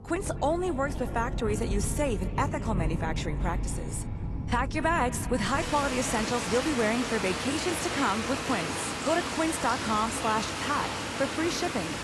Quince only works with factories that use safe and ethical manufacturing practices. Pack your bags with high-quality essentials you'll be wearing for vacations to come with Quince. Go to quince.com/pack for free shipping